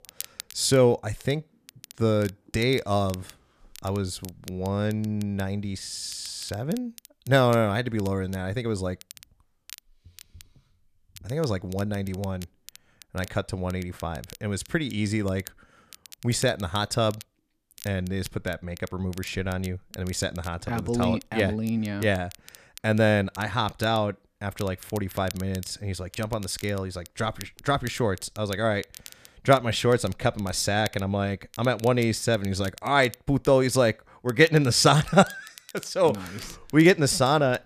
So I think the day of I was 197 no, no no I had to be lower than that I think it was like I think it was like 191 and I cut to 185. It was pretty easy. Like we sat in the hot tub and they just put that makeup remover shit on you. And then we sat in the hot tub Aveline, with the ta- yeah, Aveline, yeah. yeah. And then I hopped out after like 45 minutes and he's like, jump on the scale. He's like, drop your drop your shorts. I was like, all right, drop my shorts. I'm cupping my sack. And I'm like, I'm at one eighty seven. He's like, All right, Puto. He's like, we're getting in the sauna. so <Nice. laughs> we get in the sauna.